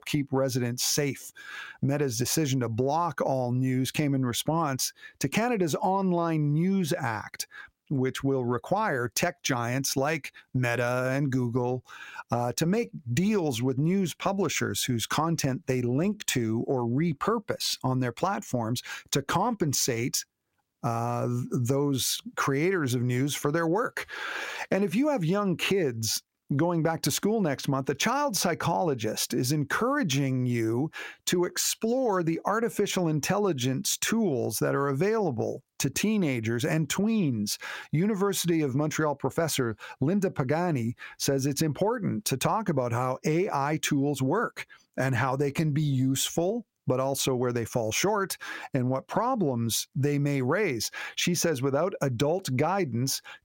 keep residents safe. Meta's decision to block all news came in response to Canada's Online News Act, which will require tech giants like Meta and Google uh, to make deals with news publishers whose content they link to or repurpose on their platforms to compensate uh, those creators of news for their work. And if you have young kids, Going back to school next month, a child psychologist is encouraging you to explore the artificial intelligence tools that are available to teenagers and tweens. University of Montreal professor Linda Pagani says it's important to talk about how AI tools work and how they can be useful, but also where they fall short and what problems they may raise. She says, without adult guidance,